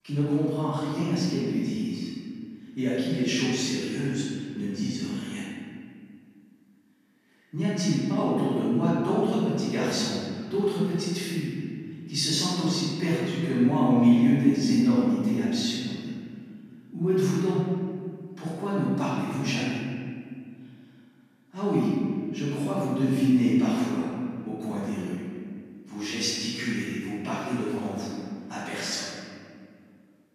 qui ne comprend rien à ce qu'elles lui disent et à qui les choses sérieuses ne disent rien. N'y a-t-il pas autour de moi d'autres petits garçons, d'autres petites filles qui se sentent aussi perdus que moi au milieu des énormités absurdes Où êtes-vous donc Pourquoi ne parlez-vous jamais Ah oui, je crois vous deviner parfois au coin des rues. Vous gesticulez, vous parlez devant vous à personne.